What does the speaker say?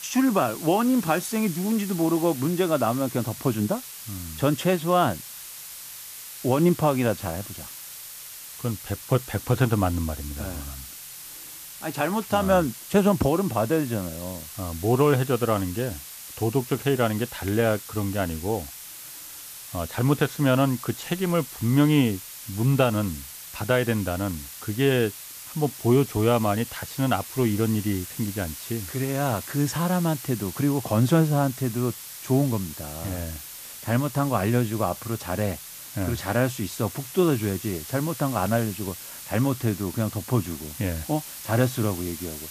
출발 원인 발생이 누군지도 모르고 문제가 나오면 그냥 덮어준다 음. 전 최소한 원인 파악이나잘 해보자 그건 1 0 0 맞는 말입니다 네. 그는 아니 잘못하면 어, 최소한 벌은 받아야 되잖아요 어, 모뭐 해줘더라는 게 도덕적 해이라는 게 달래야 그런 게 아니고 어, 잘못했으면 그 책임을 분명히 문다는 받아야 된다는 그게 한번 보여줘야만이 다시는 앞으로 이런 일이 생기지 않지 그래야 그 사람한테도 그리고 건설사한테도 좋은 겁니다 네. 잘못한 거 알려주고 앞으로 잘해 그리고 예. 잘할수 있어. 북돋아줘야지. 잘못한 거안 알려주고, 잘못해도 그냥 덮어주고. 예. 어? 잘 했으라고 얘기하고.